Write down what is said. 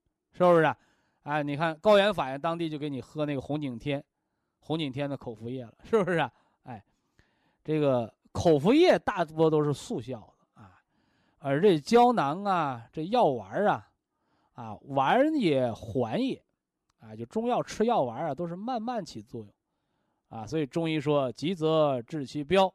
是不是、啊？哎，你看高原反应，当地就给你喝那个红景天，红景天的口服液了，是不是？啊？哎。这个口服液大多都是速效的啊，而这胶囊啊、这药丸啊，啊，丸也缓也，啊，就中药吃药丸啊，都是慢慢起作用，啊，所以中医说急则治其标